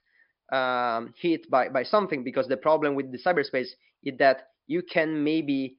um, hit by, by something, because the problem with the cyberspace is that you can maybe.